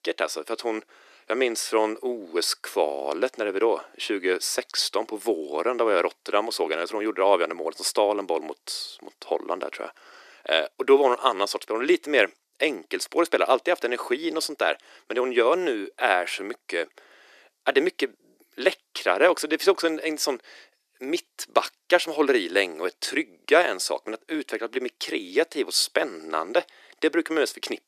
alltså, för att hon, jag minns från OS-kvalet, när är då? 2016 på våren, där var jag i Rotterdam och såg henne, jag tror hon gjorde avgörande målet som stalen mot, mot Holland där tror jag. Och då var hon en annan sorts spelare, hon är lite mer enkelspårig spelare, alltid haft energin och sånt där. Men det hon gör nu är så mycket, är det mycket läckrare också. Det finns också en, en sån mittbackar som håller i länge och är trygga är en sak, men att utveckla, att bli mer kreativ och spännande, det brukar man mest